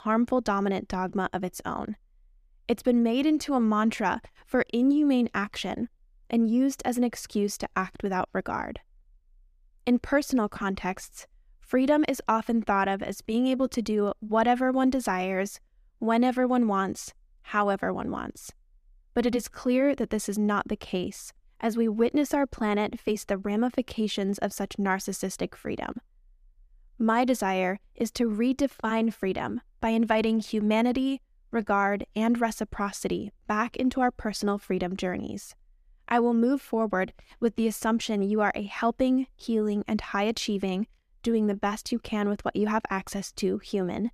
harmful dominant dogma of its own. It's been made into a mantra for inhumane action and used as an excuse to act without regard. In personal contexts, freedom is often thought of as being able to do whatever one desires, whenever one wants, however one wants. But it is clear that this is not the case as we witness our planet face the ramifications of such narcissistic freedom. My desire is to redefine freedom by inviting humanity regard and reciprocity back into our personal freedom journeys i will move forward with the assumption you are a helping healing and high achieving doing the best you can with what you have access to human